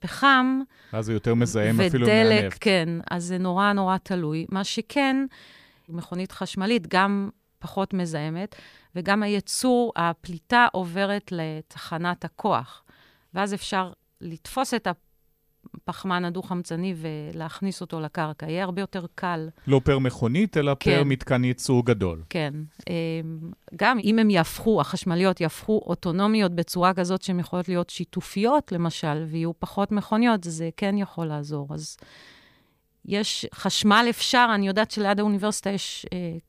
אז זה יותר מזהם ודלק, אפילו מהנפט. כן, אז זה נורא נורא תלוי. מה שכן, מכונית חשמלית, גם... פחות מזהמת, וגם הייצור, הפליטה עוברת לתחנת הכוח, ואז אפשר לתפוס את הפחמן הדו-חמצני ולהכניס אותו לקרקע, יהיה הרבה יותר קל. לא פר מכונית, אלא פר כן. מתקן ייצור גדול. כן, גם אם הם יהפכו, החשמליות יהפכו אוטונומיות בצורה כזאת, שהן יכולות להיות שיתופיות, למשל, ויהיו פחות מכוניות, זה כן יכול לעזור. אז... יש חשמל אפשר, אני יודעת שליד האוניברסיטה יש אה,